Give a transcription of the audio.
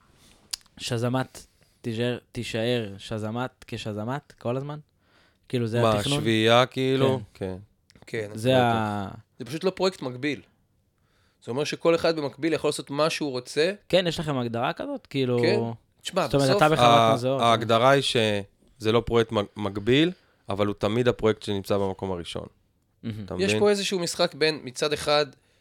שזמת תישאר שזמת כשזמת כל הזמן? כאילו, זה התכנון? מה, השביעייה כאילו? כן, כן. כן, כן זה לא ה... זה פשוט לא פרויקט מקביל. זה אומר שכל אחד במקביל יכול לעשות מה שהוא רוצה. כן, יש לכם הגדרה כזאת? כאילו... כן, תשמע, זאת בסוף זאת, אתה ה- מזהור, ההגדרה מה? היא שזה לא פרויקט מקביל, אבל הוא תמיד הפרויקט שנמצא במקום הראשון. יש מין? פה איזשהו משחק בין מצד אחד,